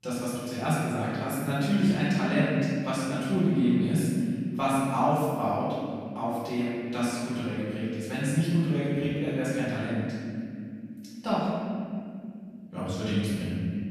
das, was du zuerst gesagt hast, natürlich ein Talent, was naturgegeben ist, was aufbaut, auf dem das kulturell geprägt ist. Wenn es nicht kulturell geprägt wäre, wäre es kein Talent. Doch. Ich glaube, es wird dir nichts bringen.